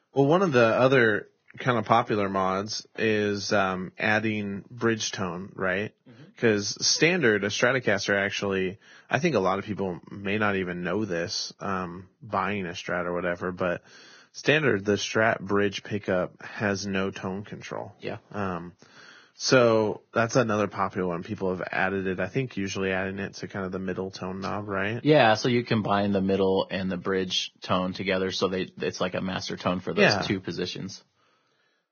well one of the other Kind of popular mods is um, adding bridge tone, right? Because mm-hmm. standard a Stratocaster actually, I think a lot of people may not even know this. Um, buying a Strat or whatever, but standard the Strat bridge pickup has no tone control. Yeah. Um, so that's another popular one. People have added it. I think usually adding it to kind of the middle tone knob, right? Yeah. So you combine the middle and the bridge tone together, so they it's like a master tone for those yeah. two positions